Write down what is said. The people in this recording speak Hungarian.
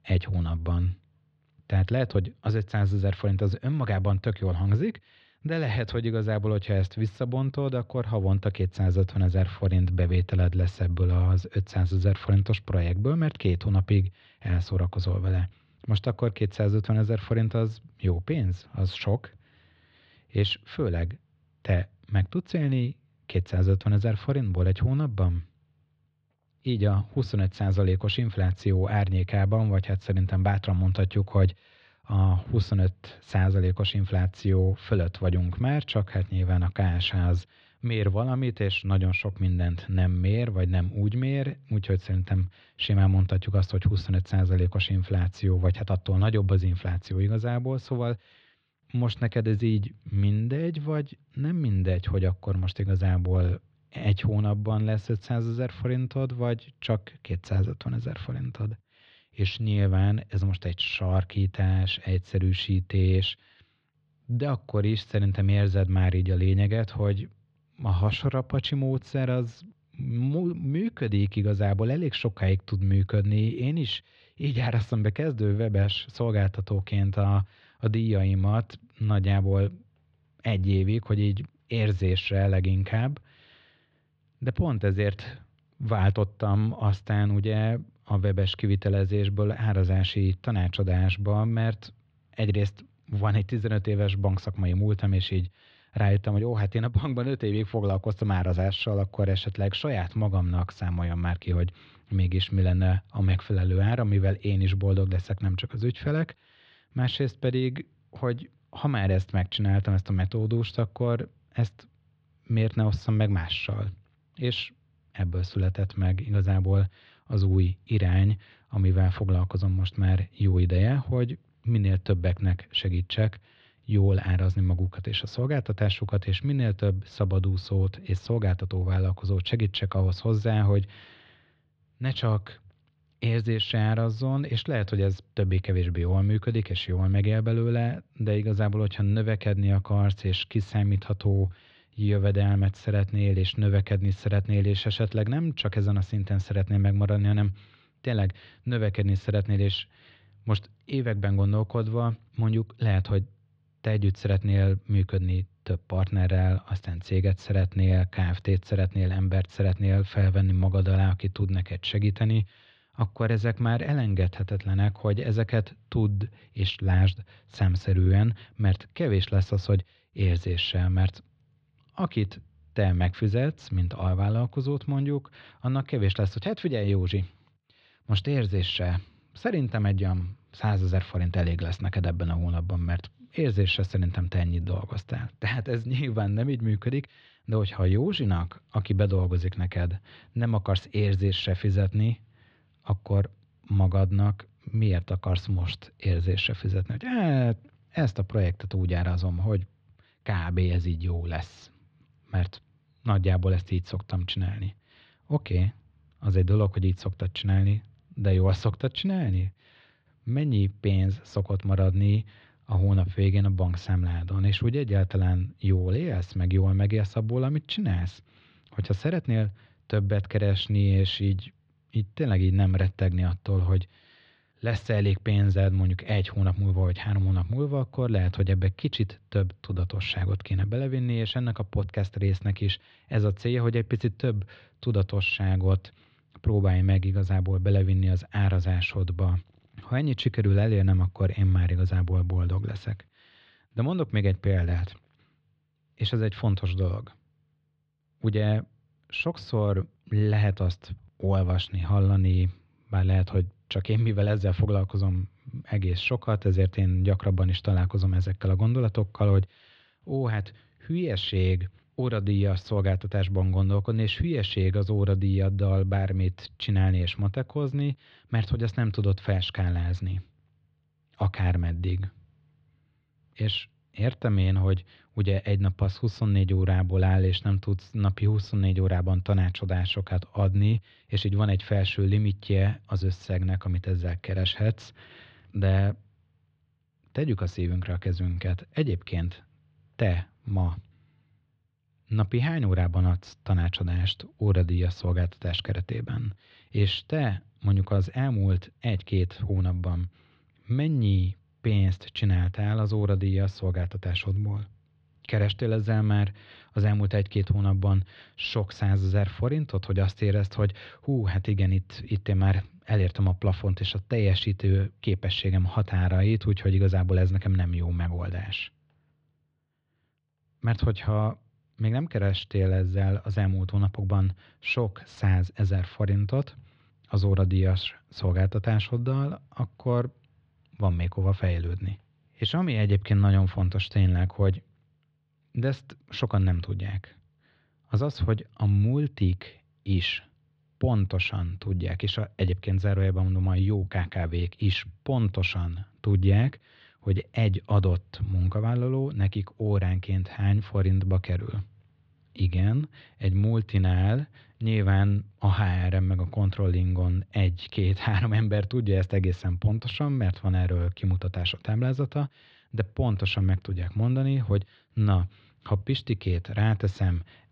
egy hónapban, tehát lehet, hogy az 500 000 forint az önmagában tök jól hangzik, de lehet, hogy igazából, hogyha ezt visszabontod, akkor havonta 250 ezer forint bevételed lesz ebből az 500 ezer forintos projektből, mert két hónapig elszórakozol vele. Most akkor 250 ezer forint az jó pénz, az sok, és főleg te meg tudsz élni 250 ezer forintból egy hónapban? így a 25%-os infláció árnyékában, vagy hát szerintem bátran mondhatjuk, hogy a 25%-os infláció fölött vagyunk már, csak hát nyilván a KSH az mér valamit, és nagyon sok mindent nem mér, vagy nem úgy mér, úgyhogy szerintem simán mondhatjuk azt, hogy 25%-os infláció, vagy hát attól nagyobb az infláció igazából, szóval most neked ez így mindegy, vagy nem mindegy, hogy akkor most igazából egy hónapban lesz 500 ezer forintod, vagy csak 250 ezer forintod. És nyilván ez most egy sarkítás, egyszerűsítés, de akkor is szerintem érzed már így a lényeget, hogy a hasarapacsi módszer az mú- működik igazából, elég sokáig tud működni. Én is így árasztam be kezdő webes szolgáltatóként a, a díjaimat nagyjából egy évig, hogy így érzésre leginkább. De pont ezért váltottam aztán ugye a webes kivitelezésből árazási tanácsadásba, mert egyrészt van egy 15 éves bankszakmai múltam, és így rájöttem, hogy ó, hát én a bankban 5 évig foglalkoztam árazással, akkor esetleg saját magamnak számoljam már ki, hogy mégis mi lenne a megfelelő ára, mivel én is boldog leszek, nem csak az ügyfelek. Másrészt pedig, hogy ha már ezt megcsináltam, ezt a metódust, akkor ezt miért ne osszam meg mással? És ebből született meg igazából az új irány, amivel foglalkozom most már jó ideje, hogy minél többeknek segítsek jól árazni magukat és a szolgáltatásukat, és minél több szabadúszót és szolgáltatóvállalkozót segítsek ahhoz hozzá, hogy ne csak érzésre árazzon, és lehet, hogy ez többé-kevésbé jól működik, és jól megél belőle, de igazából, hogyha növekedni akarsz, és kiszámítható, jövedelmet szeretnél, és növekedni szeretnél, és esetleg nem csak ezen a szinten szeretnél megmaradni, hanem tényleg növekedni szeretnél, és most években gondolkodva mondjuk lehet, hogy te együtt szeretnél működni több partnerrel, aztán céget szeretnél, KFT-t szeretnél, embert szeretnél felvenni magad alá, aki tud neked segíteni, akkor ezek már elengedhetetlenek, hogy ezeket tudd és lásd szemszerűen, mert kevés lesz az, hogy érzéssel, mert akit te megfizetsz, mint alvállalkozót mondjuk, annak kevés lesz, hogy hát figyelj Józsi, most érzése, szerintem egy olyan százezer forint elég lesz neked ebben a hónapban, mert érzése szerintem te ennyit dolgoztál. Tehát ez nyilván nem így működik, de hogyha Józsinak, aki bedolgozik neked, nem akarsz érzésre fizetni, akkor magadnak miért akarsz most érzésre fizetni? Hogy hát, ezt a projektet úgy árazom, hogy kb. ez így jó lesz mert nagyjából ezt így szoktam csinálni. Oké, okay, az egy dolog, hogy így szoktad csinálni, de jól szoktad csinálni? Mennyi pénz szokott maradni a hónap végén a bankszámládon? És úgy egyáltalán jól élsz, meg jól megélsz abból, amit csinálsz? Hogyha szeretnél többet keresni, és így, így tényleg így nem rettegni attól, hogy... Lesz-e elég pénzed mondjuk egy hónap múlva vagy három hónap múlva, akkor lehet, hogy ebbe kicsit több tudatosságot kéne belevinni, és ennek a podcast résznek is ez a célja, hogy egy picit több tudatosságot próbálj meg igazából belevinni az árazásodba. Ha ennyit sikerül elérnem, akkor én már igazából boldog leszek. De mondok még egy példát, és ez egy fontos dolog. Ugye sokszor lehet azt olvasni, hallani, bár lehet, hogy csak én, mivel ezzel foglalkozom egész sokat, ezért én gyakrabban is találkozom ezekkel a gondolatokkal, hogy ó, hát hülyeség óradíjas szolgáltatásban gondolkodni, és hülyeség az óradíjaddal bármit csinálni és matekozni, mert hogy ezt nem tudod felskálázni. Akármeddig. És Értem én, hogy ugye egy napas 24 órából áll, és nem tudsz napi 24 órában tanácsadásokat adni, és így van egy felső limitje az összegnek, amit ezzel kereshetsz. De tegyük a szívünkre a kezünket. Egyébként te ma napi hány órában adsz tanácsadást a szolgáltatás keretében? És te mondjuk az elmúlt egy-két hónapban mennyi? pénzt csináltál az óradíjas szolgáltatásodból. Kerestél ezzel már az elmúlt egy-két hónapban sok százezer forintot, hogy azt érezd, hogy hú, hát igen, itt, itt én már elértem a plafont és a teljesítő képességem határait, úgyhogy igazából ez nekem nem jó megoldás. Mert hogyha még nem kerestél ezzel az elmúlt hónapokban sok százezer forintot az óradíjas szolgáltatásoddal, akkor van még hova fejlődni. És ami egyébként nagyon fontos tényleg, hogy de ezt sokan nem tudják, az az, hogy a multik is pontosan tudják, és a, egyébként zárójában mondom, a jó KKV-k is pontosan tudják, hogy egy adott munkavállaló nekik óránként hány forintba kerül. Igen, egy multinál, nyilván a HRM meg a Controllingon egy-két-három ember tudja ezt egészen pontosan, mert van erről kimutatása, táblázata, de pontosan meg tudják mondani, hogy na, ha Pistikét ráteszem